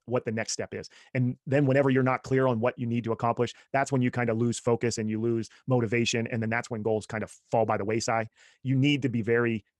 what the next step is and then whenever you're not clear on what you need to accomplish that's when you kind of lose focus and you lose motivation and then that's when goals kind of Fall by the wayside. You need to be very